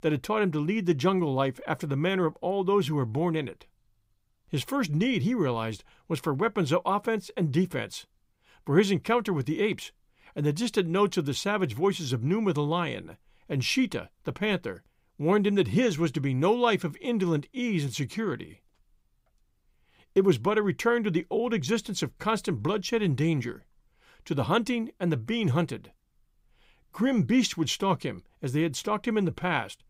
that had taught him to lead the jungle life after the manner of all those who were born in it. His first need, he realized, was for weapons of offense and defense, for his encounter with the apes and the distant notes of the savage voices of Numa the lion and Sheeta the panther warned him that his was to be no life of indolent ease and security. It was but a return to the old existence of constant bloodshed and danger, to the hunting and the being hunted. Grim beasts would stalk him, as they had stalked him in the past,